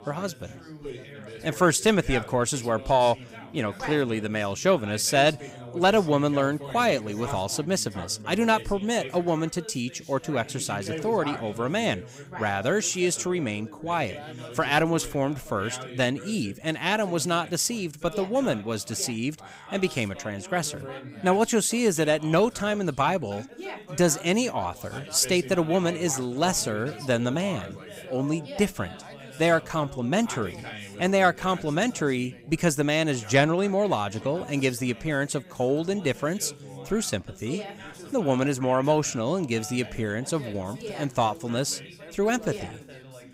her husband and first timothy of course is where paul. You know, clearly the male chauvinist said, Let a woman learn quietly with all submissiveness. I do not permit a woman to teach or to exercise authority over a man. Rather, she is to remain quiet. For Adam was formed first, then Eve. And Adam was not deceived, but the woman was deceived and became a transgressor. Now, what you'll see is that at no time in the Bible does any author state that a woman is lesser than the man, only different they are complementary and they are complementary because the man is generally more logical and gives the appearance of cold indifference through sympathy and the woman is more emotional and gives the appearance of warmth and thoughtfulness through empathy